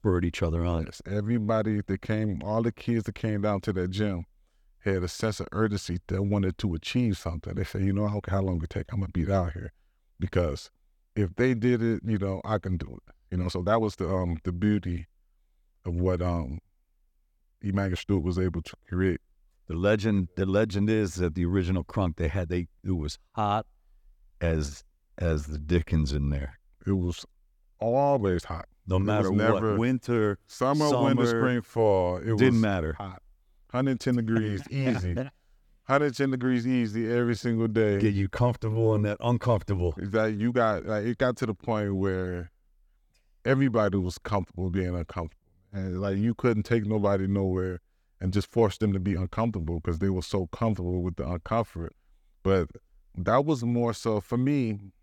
each other on. Yes, everybody that came, all the kids that came down to that gym had a sense of urgency that wanted to achieve something. They said, you know, okay, how long it take? I'm going to be out here. Because if they did it, you know, I can do it. You know, so that was the um, the beauty of what um, Emmanuel Stewart was able to create. The legend the legend is that the original Crunk, they had, they it was hot. As as the Dickens in there, it was always hot. No matter it was what, never, winter, summer, summer, winter, spring, fall, it didn't was matter. Hot, hundred ten degrees, easy. Hundred ten degrees, easy every single day. Get you comfortable in that uncomfortable. that you got? Like, it got to the point where everybody was comfortable being uncomfortable, and like you couldn't take nobody nowhere and just force them to be uncomfortable because they were so comfortable with the uncomfort. But that was more so for me.